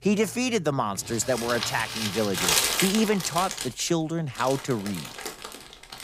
He defeated the monsters that were attacking villages. He even taught the children how to read.